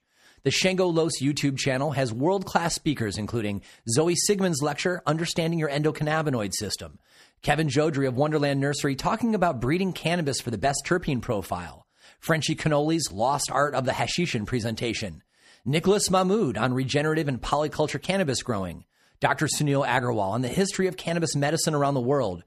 The Shango Los YouTube channel has world-class speakers, including Zoe Sigmund's lecture, Understanding Your Endocannabinoid System, Kevin Jodry of Wonderland Nursery talking about breeding cannabis for the best terpene profile, Frenchie Cannoli's Lost Art of the hashishian presentation, Nicholas Mahmoud on regenerative and polyculture cannabis growing, Dr. Sunil Agrawal on the history of cannabis medicine around the world,